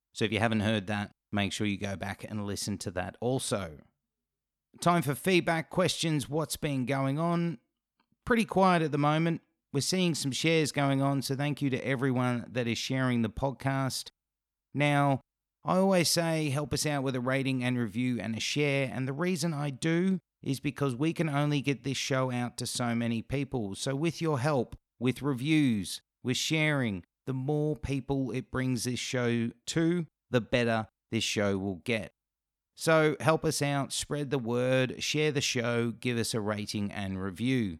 So if you haven't heard that, make sure you go back and listen to that also. Time for feedback, questions, what's been going on? Pretty quiet at the moment. We're seeing some shares going on, so thank you to everyone that is sharing the podcast. Now, I always say, help us out with a rating and review and a share. And the reason I do is because we can only get this show out to so many people. So, with your help, with reviews, with sharing, the more people it brings this show to, the better this show will get. So, help us out, spread the word, share the show, give us a rating and review.